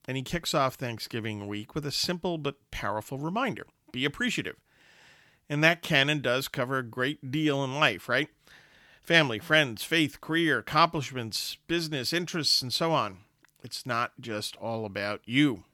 and he kicks off Thanksgiving week with a simple but powerful reminder be appreciative. And that can and does cover a great deal in life, right? Family, friends, faith, career, accomplishments, business interests, and so on. It's not just all about you.